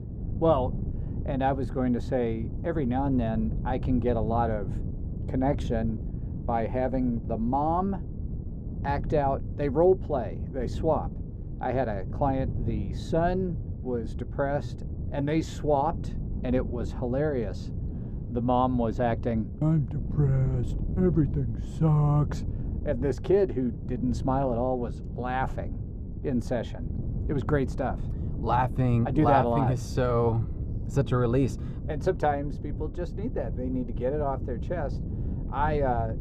Well, and I was going to say, every now and then I can get a lot of connection by having the mom act out. They role play, they swap. I had a client, the son was depressed and they swapped, and it was hilarious. The mom was acting, I'm depressed, everything sucks. And this kid who didn't smile at all was laughing in session. It was great stuff. Laughing I do laughing that a lot. is so such a release. And sometimes people just need that. They need to get it off their chest. I